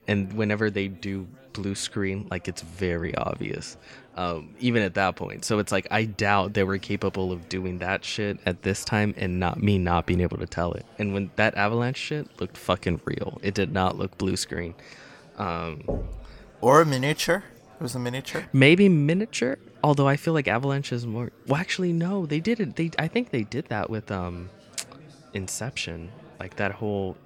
And whenever they do blue screen like it's very obvious um, even at that point so it's like i doubt they were capable of doing that shit at this time and not me not being able to tell it and when that avalanche shit looked fucking real it did not look blue screen um, or a miniature it was a miniature maybe miniature although i feel like avalanche is more well actually no they did it they i think they did that with um, inception like that whole